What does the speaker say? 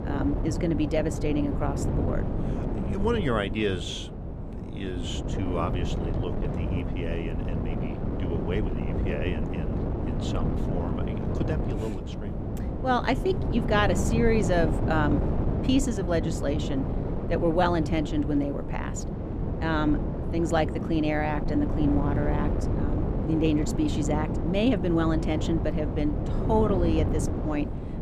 Um, is going to be devastating across the board. One of your ideas is to obviously look at the EPA and, and maybe do away with the EPA in, in, in some form. Could that be a little extreme? Well, I think you've got a series of um, pieces of legislation that were well intentioned when they were passed. Um, things like the Clean Air Act and the Clean Water Act, um, the Endangered Species Act may have been well intentioned but have been totally at this point.